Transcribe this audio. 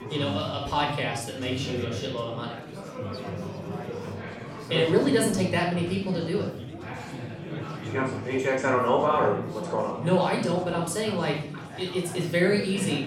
you know a, a podcast that makes you a shitload of money Really? And it really doesn't take that many people to do it. You got some paychecks I don't know about or what's going on. No, I don't, but I'm saying like it's it's very easy